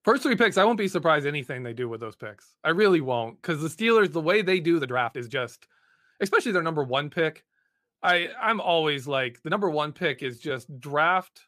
first three picks i won't be surprised anything they do with those picks i really won't because the steelers the way they do the draft is just especially their number one pick i i'm always like the number one pick is just draft